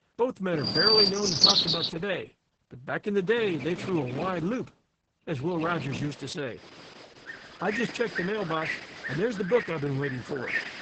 both men are barely known and talked about today. But back in the day, they threw a wide loop, as Will Rogers used to say. I just checked the mailbox, and there's the book I've been waiting for: